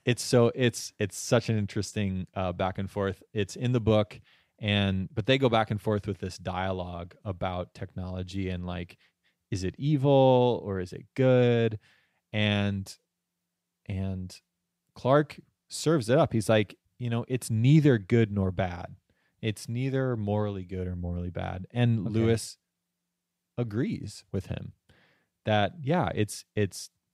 it's so it's it's such an interesting uh back and forth it's in the book and but they go back and forth with this dialogue about technology and like is it evil or is it good and and clark serves it up he's like you know, it's neither good nor bad. It's neither morally good or morally bad. And okay. Lewis agrees with him that, yeah, it's it's